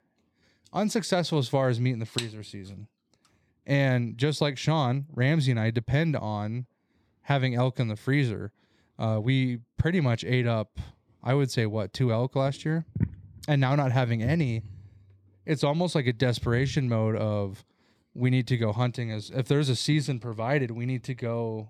unsuccessful as far as meat in the freezer season, and just like Sean Ramsey and I depend on having elk in the freezer, uh we pretty much ate up. I would say what, two elk last year? And now not having any. It's almost like a desperation mode of we need to go hunting as if there's a season provided, we need to go